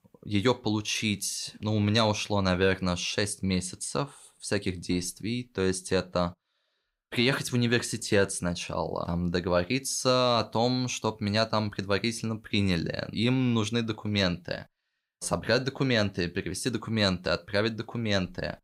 ее получить, ну, у меня ушло, наверное, 6 месяцев всяких действий. То есть это приехать в университет сначала, там договориться о том, чтоб меня там предварительно приняли. Им нужны документы собрать документы, перевести документы, отправить документы,